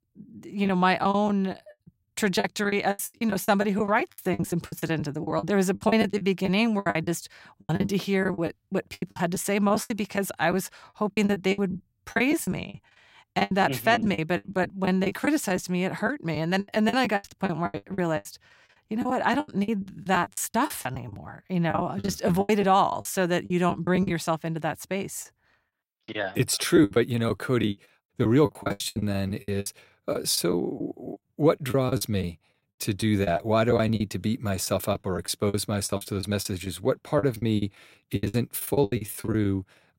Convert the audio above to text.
you know my own, trajectory as you know somebody who writes things and puts it into the world there was a point at the beginning where i just wanted to hear what what people had to say mostly because i was hoping that they would praise me and that mm-hmm. fed me but but when they criticized me it hurt me and then and then i got to the point where i realized you know what i don't need that stuff anymore you know mm-hmm. just avoid it all so that you don't bring yourself into that space yeah it's true but you know cody the real question then is uh, so what draws me to do that? Why do I need to beat myself up or expose myself to those messages? What part of me isn't fully through